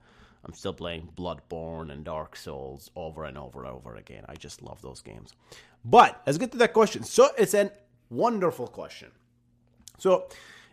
i'm still playing Bloodborne and dark souls over and over and over again i just love those games but let's get to that question so it's a wonderful question so